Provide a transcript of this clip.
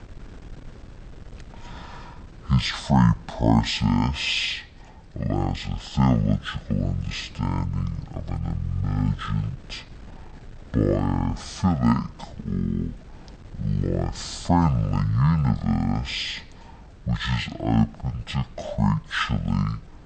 His free process. Allows a theological understanding of an emergent, biophilic, or life friendly universe which is open to creaturely